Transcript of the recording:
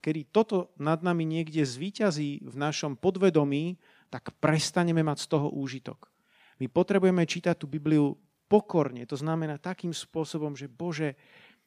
kedy toto nad nami niekde zvíťazí v našom podvedomí, tak prestaneme mať z toho úžitok. My potrebujeme čítať tú Bibliu pokorne. To znamená takým spôsobom, že Bože,